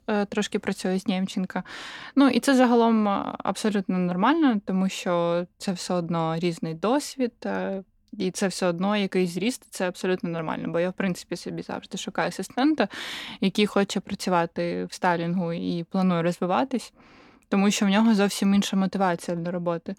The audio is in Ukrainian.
трошки працює з Нємченка. Ну, і це загалом абсолютно нормально, тому що це все одно різний досвід. І це все одно якийсь зріст, це абсолютно нормально, бо я, в принципі, собі завжди шукаю асистента, який хоче працювати в сталінгу і планує розвиватись, тому що в нього зовсім інша мотивація до роботи.